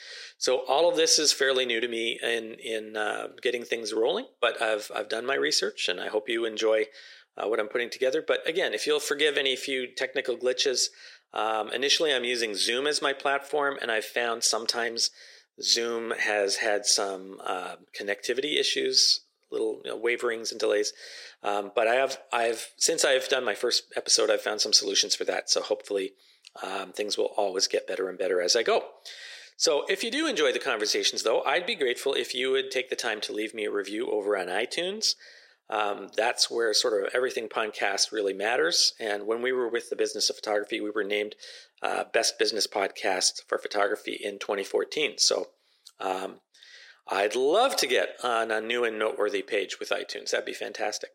So all of this is fairly new to me in, in, uh, getting things rolling, but I've, I've done my research and I hope you enjoy uh, what I'm putting together. But again, if you'll forgive any few technical glitches, um, initially I'm using Zoom as my platform and I've found sometimes Zoom has had some, uh, connectivity issues. Little you know, wavering's and delays, um, but I have I've since I've done my first episode I've found some solutions for that. So hopefully um, things will always get better and better as I go. So if you do enjoy the conversations though I'd be grateful if you would take the time to leave me a review over on iTunes. Um, that's where sort of everything podcast really matters. And when we were with the business of photography we were named uh, best business podcast for photography in twenty fourteen. So. Um, I'd love to get on a new and noteworthy page with iTunes. That'd be fantastic.